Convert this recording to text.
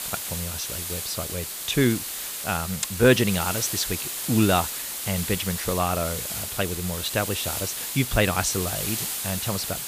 platform the isolated website where two um, burgeoning artists this week ulla and benjamin Trelato, uh, play with a more established artist you've played Isolade and tell us about